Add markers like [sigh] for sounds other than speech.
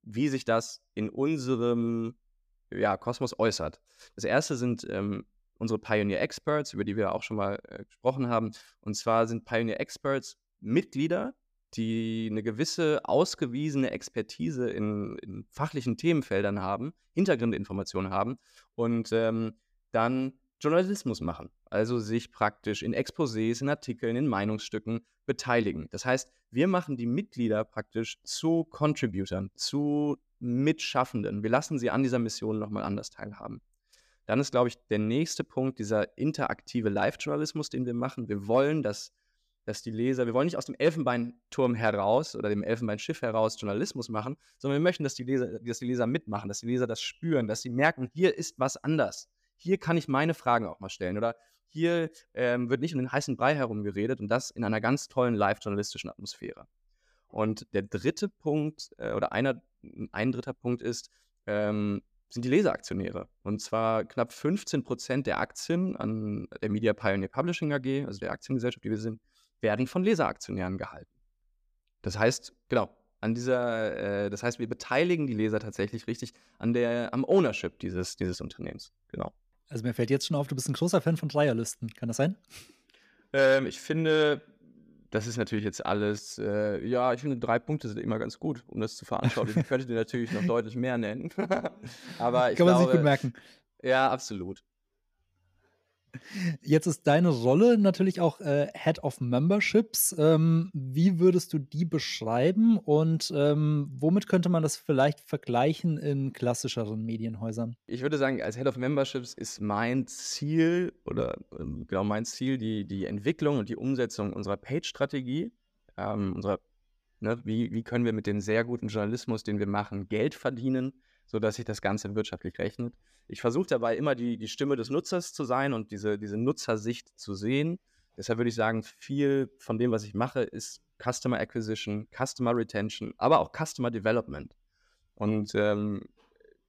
wie sich das in unserem ja, Kosmos äußert. Das erste sind ähm, unsere Pioneer-Experts, über die wir auch schon mal äh, gesprochen haben. Und zwar sind Pioneer-Experts Mitglieder, die eine gewisse ausgewiesene Expertise in, in fachlichen Themenfeldern haben, Hintergrundinformationen haben und ähm, dann Journalismus machen. Also sich praktisch in Exposés, in Artikeln, in Meinungsstücken beteiligen. Das heißt, wir machen die Mitglieder praktisch zu Contributern, zu Mitschaffenden. Wir lassen sie an dieser Mission nochmal anders teilhaben. Dann ist, glaube ich, der nächste Punkt, dieser interaktive Live-Journalismus, den wir machen. Wir wollen, dass, dass die Leser, wir wollen nicht aus dem Elfenbeinturm heraus oder dem Elfenbeinschiff heraus Journalismus machen, sondern wir möchten, dass die, Leser, dass die Leser mitmachen, dass die Leser das spüren, dass sie merken, hier ist was anders. Hier kann ich meine Fragen auch mal stellen. Oder? Hier ähm, wird nicht um den heißen Brei herum geredet und das in einer ganz tollen Live journalistischen Atmosphäre. Und der dritte Punkt äh, oder einer, ein dritter Punkt ist: ähm, Sind die Leseraktionäre. Und zwar knapp 15 Prozent der Aktien an der Media Pioneer Publishing AG, also der Aktiengesellschaft, die wir sind, werden von Leseraktionären gehalten. Das heißt genau an dieser, äh, das heißt wir beteiligen die Leser tatsächlich richtig an der am Ownership dieses dieses Unternehmens. Genau. Also, mir fällt jetzt schon auf, du bist ein großer Fan von Dreierlisten. Kann das sein? Ähm, ich finde, das ist natürlich jetzt alles, äh, ja, ich finde, drei Punkte sind immer ganz gut, um das zu veranschaulichen. Ich könnte dir [laughs] natürlich noch deutlich mehr nennen. [laughs] Aber ich Kann man, glaube, ich gut merken. ja, absolut. Jetzt ist deine Rolle natürlich auch äh, Head of Memberships. Ähm, Wie würdest du die beschreiben und ähm, womit könnte man das vielleicht vergleichen in klassischeren Medienhäusern? Ich würde sagen, als Head of Memberships ist mein Ziel oder äh, genau mein Ziel, die die Entwicklung und die Umsetzung unserer Page-Strategie, unserer Ne, wie, wie können wir mit dem sehr guten Journalismus, den wir machen, Geld verdienen, so dass sich das Ganze wirtschaftlich rechnet? Ich versuche dabei immer die, die Stimme des Nutzers zu sein und diese, diese Nutzersicht zu sehen. Deshalb würde ich sagen, viel von dem, was ich mache, ist Customer Acquisition, Customer Retention, aber auch Customer Development. Und ähm,